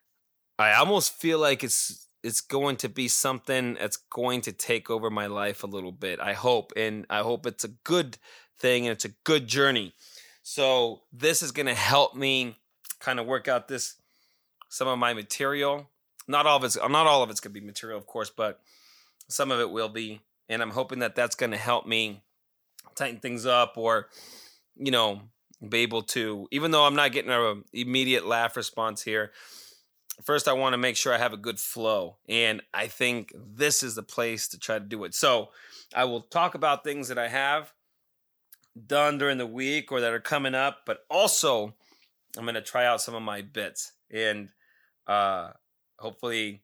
I almost feel like it's it's going to be something that's going to take over my life a little bit. I hope, and I hope it's a good thing and it's a good journey. So this is going to help me kind of work out this some of my material. Not all of it's not all of it's going to be material, of course, but some of it will be. And I'm hoping that that's going to help me tighten things up, or you know, be able to. Even though I'm not getting an immediate laugh response here. First, I want to make sure I have a good flow. And I think this is the place to try to do it. So I will talk about things that I have done during the week or that are coming up. But also, I'm going to try out some of my bits. And uh, hopefully,